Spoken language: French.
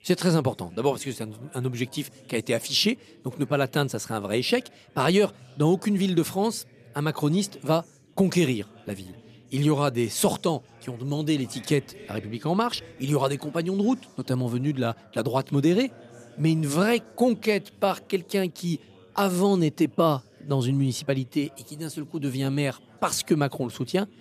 C'est très important. D'abord parce que c'est un objectif qui a été affiché. Donc ne pas l'atteindre, ça serait un vrai échec. Par ailleurs, dans aucune ville de France, un macroniste va... Conquérir la ville. Il y aura des sortants qui ont demandé l'étiquette La République En Marche, il y aura des compagnons de route, notamment venus de la, de la droite modérée, mais une vraie conquête par quelqu'un qui, avant, n'était pas dans une municipalité et qui, d'un seul coup, devient maire parce que Macron le soutient,